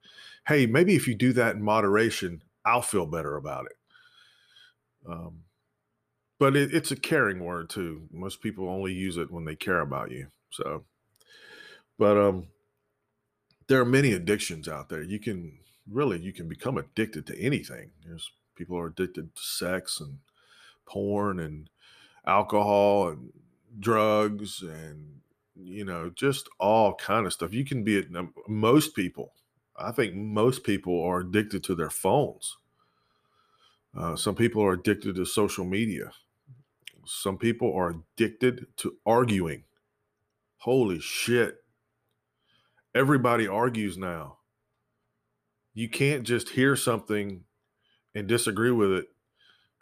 hey, maybe if you do that in moderation, I'll feel better about it. Um, but it, it's a caring word too. Most people only use it when they care about you. So, but um there are many addictions out there you can really you can become addicted to anything there's people are addicted to sex and porn and alcohol and drugs and you know just all kind of stuff you can be it most people i think most people are addicted to their phones uh, some people are addicted to social media some people are addicted to arguing holy shit Everybody argues now. You can't just hear something and disagree with it